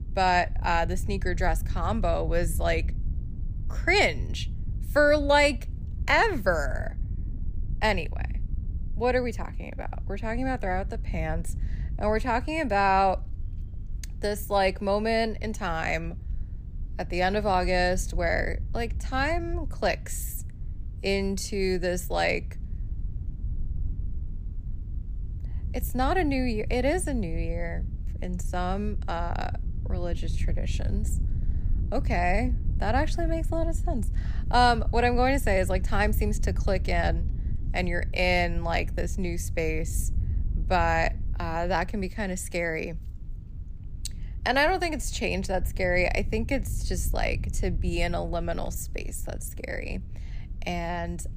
but uh the sneaker dress combo was like cringe for like ever. Anyway, what are we talking about? We're talking about throw out the pants and we're talking about this, like, moment in time at the end of August where, like, time clicks into this, like, it's not a new year. It is a new year in some uh, religious traditions. Okay, that actually makes a lot of sense. Um, what I'm going to say is, like, time seems to click in and you're in, like, this new space, but uh, that can be kind of scary and i don't think it's changed that scary i think it's just like to be in a liminal space that's scary and